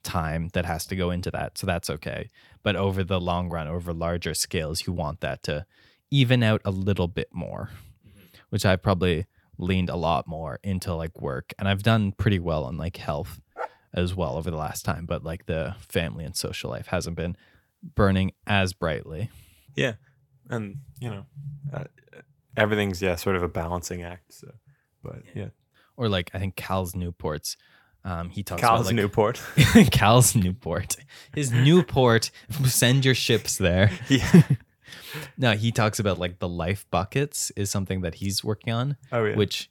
time that has to go into that. So that's okay. But over the long run, over larger scales, you want that to, even out a little bit more, mm-hmm. which I've probably leaned a lot more into like work, and I've done pretty well on like health as well over the last time. But like the family and social life hasn't been burning as brightly. Yeah, and you know, uh, everything's yeah sort of a balancing act. So But yeah, yeah. or like I think Cal's Newport's. Um, he talks. Cal's about, like, Newport. Cal's Newport. His Newport. Send your ships there. Yeah. No, he talks about like the life buckets is something that he's working on oh, yeah. which